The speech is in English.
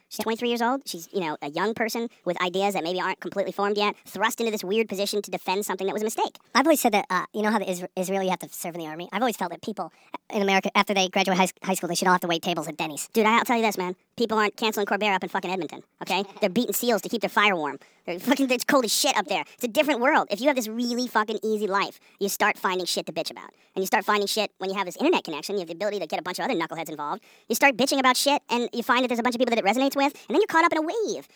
she's yep. 23 years old she's you know a young person with ideas that maybe aren't completely formed yet thrust into this weird position to defend something that was a mistake I've always said that, uh, you know how the Isra- Israel, you have to f- serve in the army? I've always felt that people in America, after they graduate high, high school, they should all have to wait tables at Denny's. Dude, I, I'll tell you this, man. People aren't canceling Corbera up in fucking Edmonton, okay? they're beating SEALs to keep their fire warm. They're fucking, they're, it's cold as shit up there. It's a different world. If you have this really fucking easy life, you start finding shit to bitch about. And you start finding shit when you have this internet connection. You have the ability to get a bunch of other knuckleheads involved. You start bitching about shit, and you find that there's a bunch of people that it resonates with. And then you're caught up in a wave.